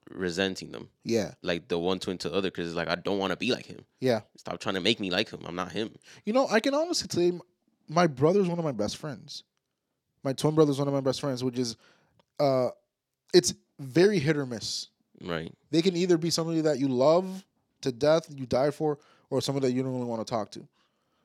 resenting them yeah like the one twin to, to the other because it's like i don't want to be like him yeah stop trying to make me like him i'm not him you know i can honestly say my brother's one of my best friends my twin brother's one of my best friends which is uh it's very hit or miss right they can either be somebody that you love to death you die for or someone that you don't really want to talk to